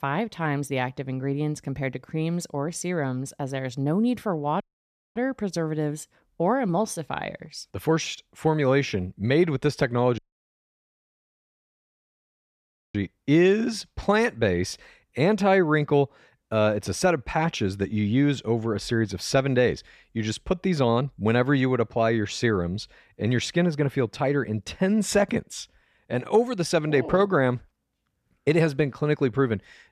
times the active ingredients compared to creams or serums as there's no need for water, preservatives, or emulsifiers. The first formulation made with this technology is plant-based anti-wrinkle uh, it's a set of patches that you use over a series of seven days you just put these on whenever you would apply your serums and your skin is going to feel tighter in 10 seconds and over the seven day oh. program it has been clinically proven